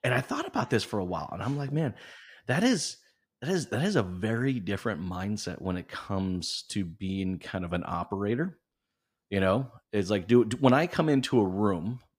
and i thought about this for a while and i'm like man that is that is that is a very different mindset when it comes to being kind of an operator you know, it's like, do, do when I come into a room,